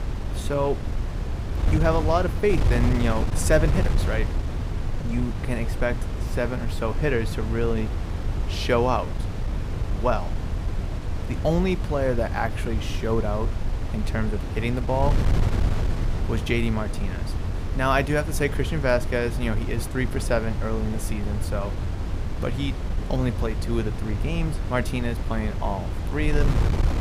So you have a lot of faith in you know seven hitters, right? You can expect seven or so hitters to really show out. Well, the only player that actually showed out in terms of hitting the ball was JD Martinez. Now, I do have to say Christian Vasquez, you know, he is three for seven early in the season, so, but he only played two of the three games. Martinez playing all three of them,